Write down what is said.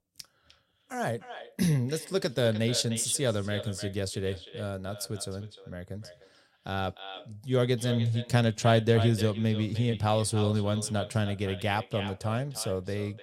right, let's look at the nations to see how the Americans did yesterday. Uh, not Switzerland. Americans. Uh, Jorgensen. He kind of tried there. He was maybe he and Palace were the only ones not trying to get a gap on the time, so they